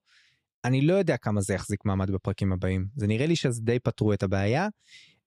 אני לא יודע כמה זה יחזיק מעמד בפרקים הבאים, זה נראה לי שזה די פתרו את הבעיה,